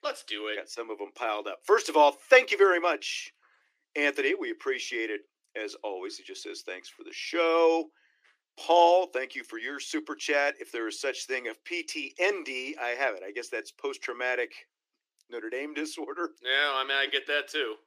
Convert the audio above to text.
let's do it got some of them piled up first of all thank you very much anthony we appreciate it as always he just says thanks for the show paul thank you for your super chat if there is such thing of ptnd i have it i guess that's post-traumatic notre dame disorder yeah i mean i get that too